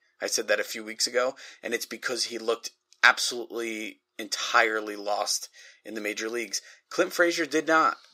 I said that a few weeks ago and it's because he looked absolutely entirely lost. In the major leagues, Clint Frazier did not.